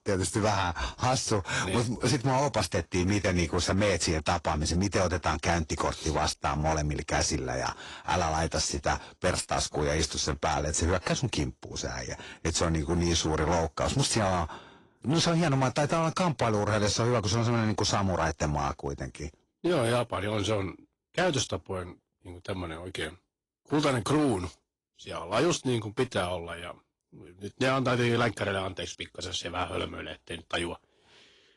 tietysti vähän hassu. Niin. Mutta sitten mua opastettiin, miten niinku sä meet siihen tapaamiseen. Miten otetaan käyntikortti vastaan molemmilla käsillä ja älä laita sitä perstaskuun ja istu sen päälle. Että se hyökkää sun kimppuun sää ja, Että se on niin, kuin niin suuri loukkaus. Musta on, no se on hieno maa. Taitaa olla kampailuurheilija, se on hyvä, kun se on semmoinen niinku maa kuitenkin. Joo, Japani on. Se on käytöstapojen niin tämmöinen oikein kultainen kruunu siellä ollaan just niin kuin pitää olla. Ja nyt ne antaa tietenkin anteeksi pikkasen, jos vähän hölmöilee, ettei nyt tajua.